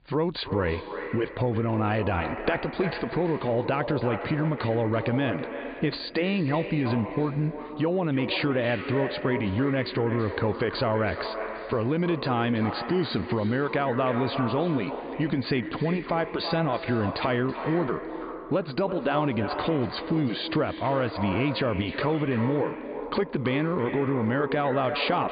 throat spray with povidone iodine. That completes the protocol doctors like Peter McCullough recommend. If staying healthy is important, you'll want to make sure to add throat spray to your next order of Cofix RX. For a limited time and exclusive for America Out Loud listeners only, you can save 25% off your entire order. Let's double down against colds, flus, strep, RSV, HRV, COVID, and more. Click the banner or go to America Out Loud